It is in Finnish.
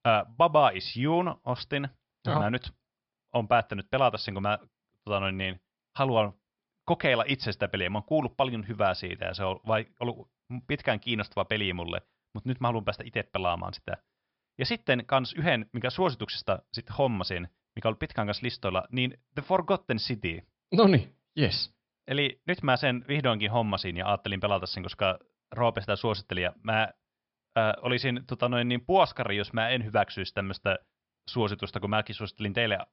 Baba is June ostin, ja no. mä nyt on päättänyt pelata sen, kun mä tuota, niin, haluan kokeilla itse sitä peliä. Mä oon kuullut paljon hyvää siitä, ja se on va- ollut pitkään kiinnostava peli mulle, mutta nyt mä haluan päästä itse pelaamaan sitä. Ja sitten kans yhden, mikä suosituksista sitten hommasin, mikä oli pitkään kanssa listoilla, niin The Forgotten City. No yes. Eli nyt mä sen vihdoinkin hommasin ja ajattelin pelata sen, koska Roope sitä suositteli. mä ää, olisin tota noin, niin puoskari, jos mä en hyväksyisi tämmöistä suositusta, kun mäkin suosittelin teille